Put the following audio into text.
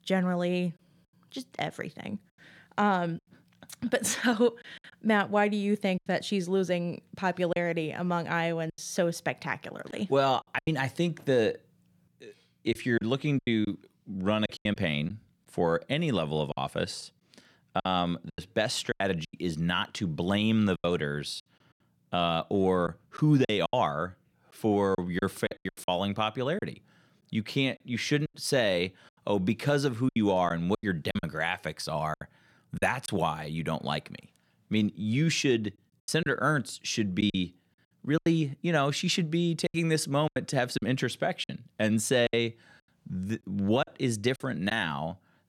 generally, just everything. Um, but so, Matt, why do you think that she's losing popularity among Iowans so spectacularly? Well, I mean, I think that if you're looking to run a campaign for any level of office, um, the best strategy is not to blame the voters uh, or who they are for your fa- your falling popularity. You can't. You shouldn't say, "Oh, because of who you are and what your demographics are, that's why you don't like me." I mean, you should. Senator Ernst should be really. You know, she should be taking this moment to have some introspection and say, "What is different now